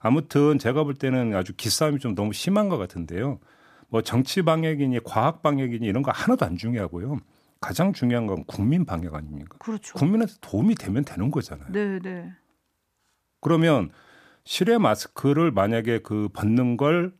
아무튼 제가 볼 때는 아주 기싸움이 좀 너무 심한 것 같은데요. 뭐 정치 방역이니 과학 방역이니 이런 거 하나도 안 중요하고요. 가장 중요한 건 국민 방역 아닙니까? 그렇죠. 국민한테 도움이 되면 되는 거잖아요. 네, 네. 그러면 실외 마스크를 만약에 그 벗는 걸